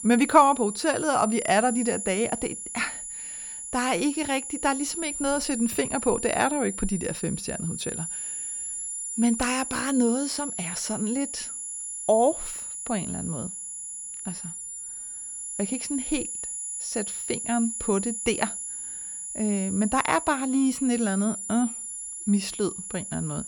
men vi kommer på hotellet, og vi er der de der dage, og det ja. Der er ikke rigtigt. Der er ligesom ikke noget at sætte en finger på. Det er der jo ikke på de der femstjernede hoteller. Men der er bare noget, som er sådan lidt off på en eller anden måde. Altså. Og jeg kan ikke sådan helt sætte fingeren på det der. Øh, men der er bare lige sådan et eller andet uh, mislyd på en eller anden måde.